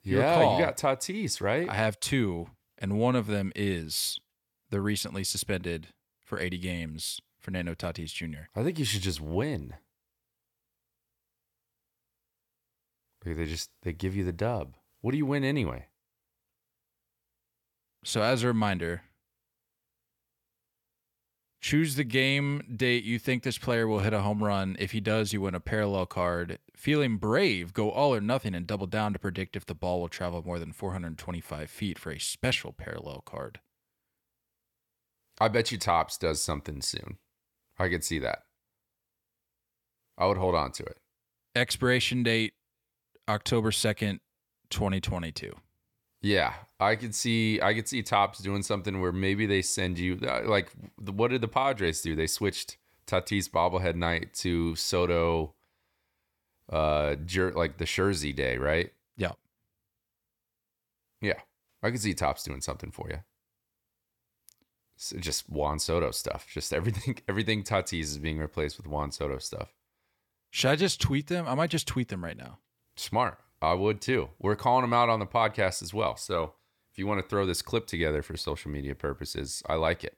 you got Tatis right. I have two and one of them is the recently suspended for 80 games fernando tatis jr i think you should just win or they just they give you the dub what do you win anyway so as a reminder Choose the game date you think this player will hit a home run. If he does, you win a parallel card. Feeling brave, go all or nothing and double down to predict if the ball will travel more than 425 feet for a special parallel card. I bet you Tops does something soon. I could see that. I would hold on to it. Expiration date October 2nd, 2022. Yeah, I could see I could see tops doing something where maybe they send you like what did the Padres do? They switched Tatis bobblehead night to Soto, uh, jer- like the Shirzy day, right? Yeah, yeah, I could see tops doing something for you. So just Juan Soto stuff. Just everything, everything Tatis is being replaced with Juan Soto stuff. Should I just tweet them? I might just tweet them right now. Smart. I would too. We're calling them out on the podcast as well. So if you want to throw this clip together for social media purposes, I like it.